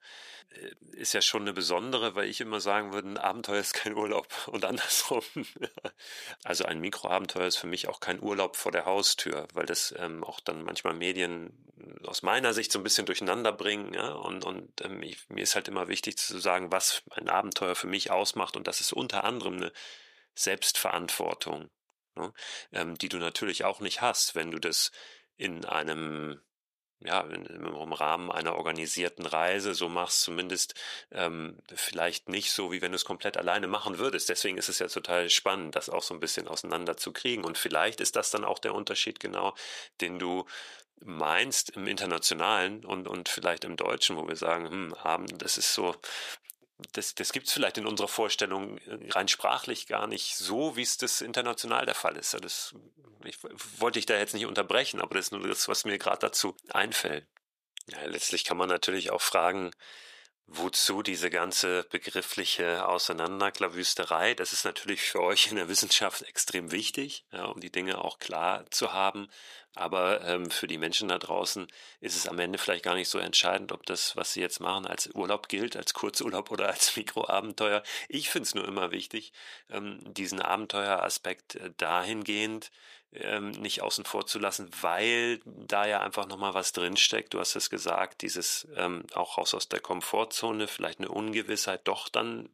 ist ja schon eine besondere, weil ich immer sagen würde, ein Abenteuer ist kein Urlaub und andersrum. Also ein Mikroabenteuer ist für mich auch kein Urlaub vor der Haustür, weil das ähm, auch dann manchmal Medien aus meiner Sicht so ein bisschen durcheinander bringen. Ja? Und, und ähm, ich, mir ist halt immer wichtig zu sagen, was ein Abenteuer für mich ausmacht und das ist unter anderem eine Selbstverantwortung. Die du natürlich auch nicht hast, wenn du das in einem, ja, im Rahmen einer organisierten Reise so machst, zumindest ähm, vielleicht nicht so, wie wenn du es komplett alleine machen würdest. Deswegen ist es ja total spannend, das auch so ein bisschen auseinanderzukriegen. Und vielleicht ist das dann auch der Unterschied genau, den du meinst im Internationalen und, und vielleicht im Deutschen, wo wir sagen: Hm, das ist so. Das, das gibt es vielleicht in unserer Vorstellung rein sprachlich gar nicht so, wie es das international der Fall ist. Das ich, wollte ich da jetzt nicht unterbrechen, aber das ist nur das, was mir gerade dazu einfällt. Ja, letztlich kann man natürlich auch fragen, wozu diese ganze begriffliche Auseinanderklavüsterei, das ist natürlich für euch in der Wissenschaft extrem wichtig, ja, um die Dinge auch klar zu haben. Aber ähm, für die Menschen da draußen ist es am Ende vielleicht gar nicht so entscheidend, ob das, was sie jetzt machen, als Urlaub gilt, als Kurzurlaub oder als Mikroabenteuer. Ich finde es nur immer wichtig, ähm, diesen Abenteueraspekt dahingehend ähm, nicht außen vor zu lassen, weil da ja einfach nochmal was drinsteckt. Du hast es gesagt, dieses ähm, auch raus aus der Komfortzone vielleicht eine Ungewissheit doch dann